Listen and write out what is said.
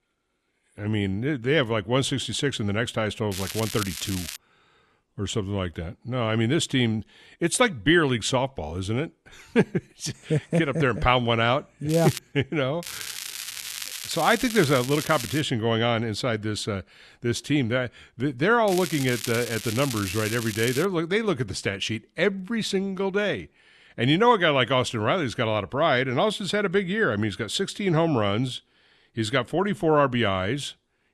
I mean, they have like 166, and the next highest total is like 132. Or something like that. No, I mean this team—it's like beer league softball, isn't it? Get up there and pound one out. Yeah, you know. So I think there's a little competition going on inside this uh, this team that they're all looking at the at the numbers right every day. They look they look at the stat sheet every single day, and you know a guy like Austin Riley's got a lot of pride, and Austin's had a big year. I mean, he's got 16 home runs, he's got 44 RBIs,